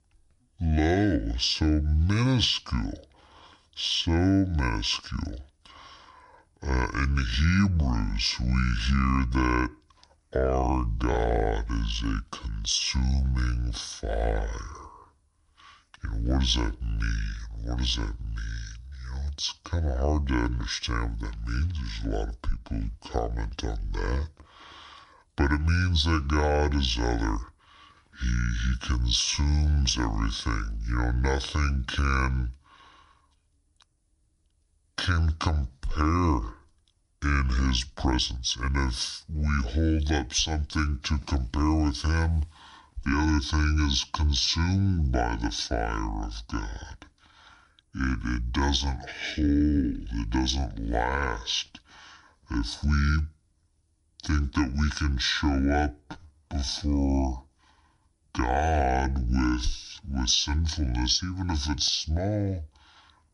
low, so minuscule, so minuscule. Uh, in Hebrews, we hear that our God is a consuming fire. You know, what does that mean? What does that mean? You know, it's kind of hard to understand what that means. There's a lot of people who comment on that, but it means that God is other. He, he consumes everything you know nothing can can compare in his presence and if we hold up something to compare with him the other thing is consumed by the fire of god it it doesn't hold it doesn't last if we think that we can show up before god with with sinfulness even if it's small